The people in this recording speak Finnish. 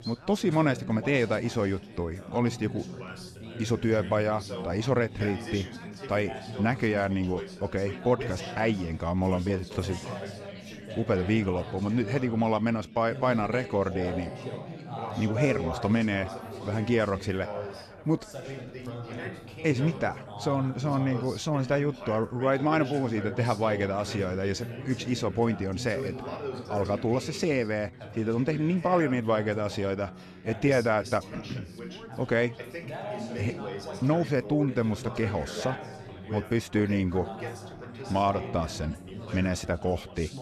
Mutta tosi monesti, kun mä teen jotain iso juttu, olisi joku iso työpaja tai iso retriitti, tai näköjään, niin okei, okay, podcast äijien kanssa, mulla on viety tosi upeeta viikonloppu, mutta nyt heti kun me ollaan menossa rekordiini, rekordiin, niin, niin kuin hermosto menee vähän kierroksille. Mutta ei se mitään. Se on, se on, niin kuin, se on sitä juttua. Right. Mä aina puhun siitä, että tehdään vaikeita asioita, ja se yksi iso pointti on se, että alkaa tulla se CV siitä, että on tehnyt niin paljon niitä vaikeita asioita, että tietää, että okei, okay, nousee tuntemusta kehossa, mutta pystyy niin maadottaa sen, menee sitä kohti